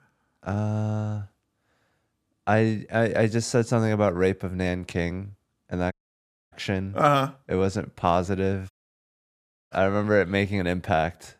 Uh, I I, I just said something about rape of Nan King, and that reaction. Uh-huh. It wasn't positive, I remember it making an impact.